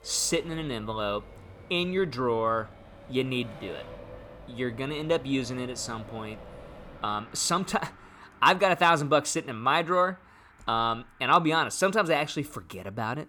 sitting in an envelope in your drawer you need to do it you're gonna end up using it at some point. Um, some t- I've got a thousand bucks sitting in my drawer, um, and I'll be honest, sometimes I actually forget about